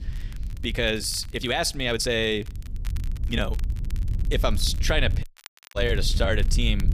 because if you asked me, I would say, you know, if I'm trying to pick player to start a team,